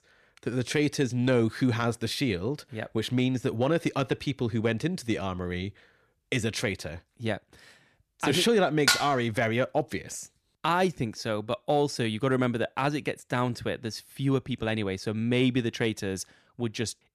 That the traitors know who has the shield, yep. which means that one of the other people who went into the armory is a traitor. Yeah. So, it, surely that makes Ari very obvious. I think so. But also, you've got to remember that as it gets down to it, there's fewer people anyway. So, maybe the traitors would just,